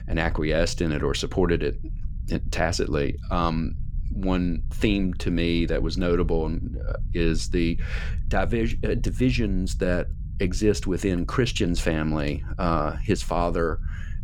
and acquiesced in it or supported it tacitly, um, one theme to me that was notable is the divi- divisions that exist within Christian's family, uh, his father